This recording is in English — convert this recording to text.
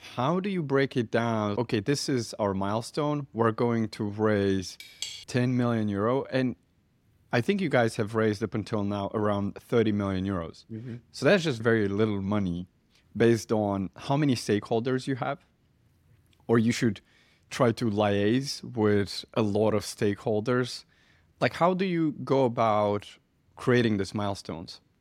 How do you break it down? Okay, this is our milestone. We're going to raise 10 million euro and. I think you guys have raised up until now around 30 million euros. Mm-hmm. So that's just very little money based on how many stakeholders you have. Or you should try to liaise with a lot of stakeholders. Like, how do you go about creating these milestones?